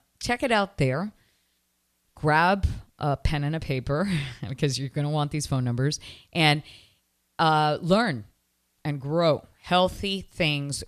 check it out there grab a pen and a paper because you're going to want these phone numbers and uh, learn and grow healthy things.